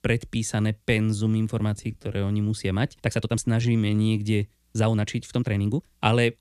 predpísané penzum informácií, ktoré oni musia mať, tak sa to tam snažíme niekde zaonačiť v tom tréningu. Ale